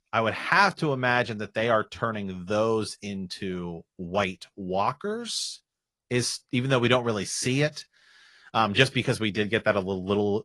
I would have to imagine that they are turning those into White Walkers, is even though we don't really see it. Um, just because we did get that a little, little